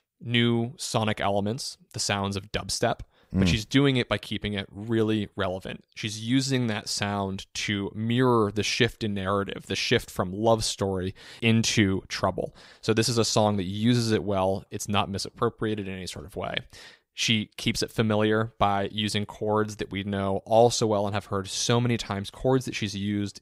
new sonic elements, the sounds of dubstep but she's doing it by keeping it really relevant she's using that sound to mirror the shift in narrative the shift from love story into trouble so this is a song that uses it well it's not misappropriated in any sort of way she keeps it familiar by using chords that we know all so well and have heard so many times chords that she's used